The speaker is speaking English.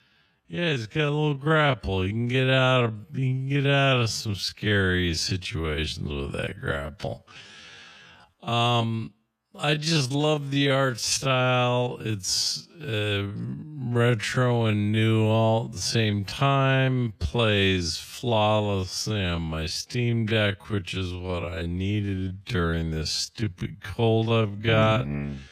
Yeah, he's got a little grapple. You can get out of you can get out of some scary situations with that grapple. Um, I just love the art style. It's uh, retro and new all at the same time, plays flawlessly on my Steam Deck, which is what I needed during this stupid cold I've got. Mm-hmm.